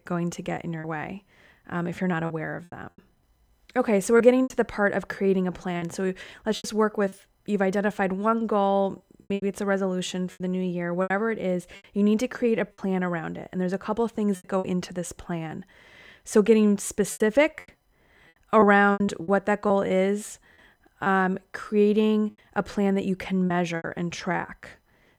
going to get in your way um, if you're not aware of them okay so we're getting to the part of creating a plan so we, let's just work with You've identified one goal, maybe it's a resolution for the new year, whatever it is, you need to create a plan around it. And there's a couple of things that go into this plan. So, getting specific around what that goal is, um, creating a plan that you can measure and track.